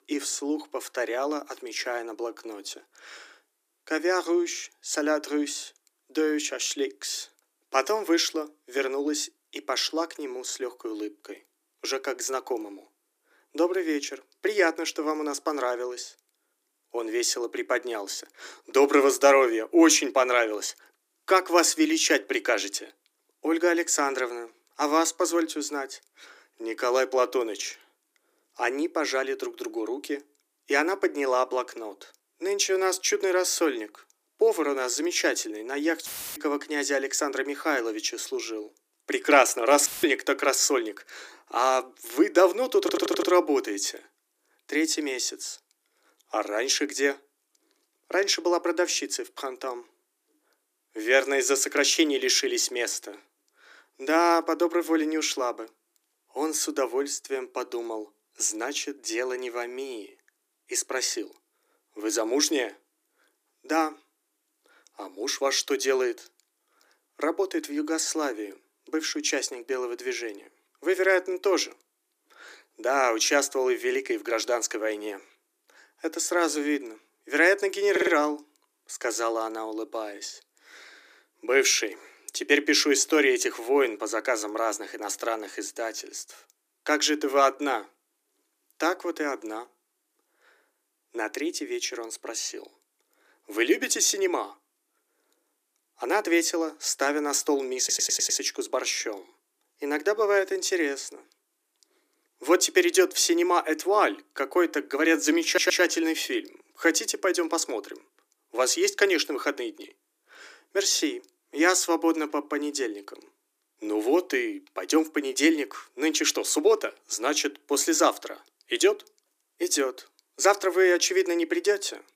и вслух повторяла, отмечая на блокноте: шликс. Потом вышла, вернулась и пошла к нему с легкой улыбкой, уже как к знакомому. «Добрый вечер. Приятно, что вам у нас понравилось». Он весело приподнялся. «Доброго здоровья! Очень понравилось! Как вас величать прикажете?» «Ольга Александровна, а вас позвольте узнать?» «Николай Платоныч». Они пожали друг другу руки, и она подняла блокнот. «Нынче у нас чудный рассольник. Повар у нас замечательный. На яхте великого князя Александра Михайловича служил. Прекрасно, рассольник так рассольник. А вы давно тут работаете? Третий месяц. А раньше где? Раньше была продавщицей в Пхантам. Верно, из-за сокращений лишились места. Да, по доброй воле не ушла бы. Он с удовольствием подумал, значит, дело не в Амии. И спросил, вы замужняя? Да. А муж вас что делает? Работает в Югославии, бывший участник белого движения. Вы, вероятно, тоже. Да, участвовал и в Великой, и в Гражданской войне. Это сразу видно. Вероятно, генерал, сказала она, улыбаясь. Бывший. Теперь пишу истории этих войн по заказам разных иностранных издательств. Как же это вы одна? Так вот и одна. На третий вечер он спросил. Вы любите синема? Она ответила, ставя на стол мисочку с борщом, Иногда бывает интересно. Вот теперь идет в синема Этуаль какой-то, говорят, замечательный фильм. Хотите, пойдем посмотрим. У вас есть, конечно, выходные дни. Мерси, я свободна по понедельникам. Ну вот и пойдем в понедельник. Нынче что, суббота? Значит, послезавтра. Идет? Идет. Завтра вы, очевидно, не придете?